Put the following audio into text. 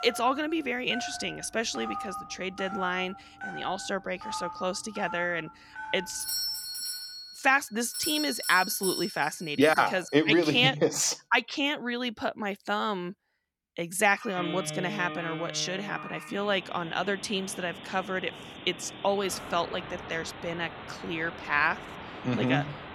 it's all going to be very interesting especially because the trade deadline and the all-star break are so close together and it's fast this team is absolutely fascinating yeah, because it really I can't is. I can't really put my thumb exactly on what's going to happen or what should happen. I feel like on other teams that I've covered it it's always felt like that there's been a clear path, mm-hmm. like a,